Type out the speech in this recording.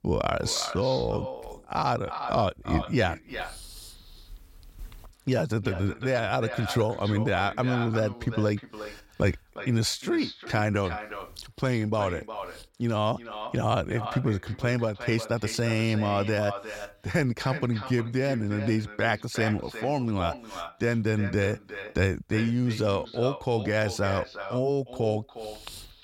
are so out of uh, yeah, yeah, they are out of control. I mean, they, I remember that people like, like in the street, kind of complaining about it, you know. You know, if people complain about it, it taste not the same, or that. Then the company give them, and they back the same formula. Then, then they, they, they use a uh, old Coke as uh, old Coke.